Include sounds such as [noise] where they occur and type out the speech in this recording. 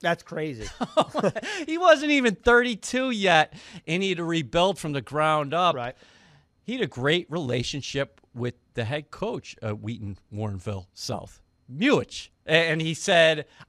That's crazy. [laughs] he wasn't even 32 yet and he had to rebuild from the ground up. Right. He had a great relationship with the head coach at Wheaton Warrenville South. Mewich and he said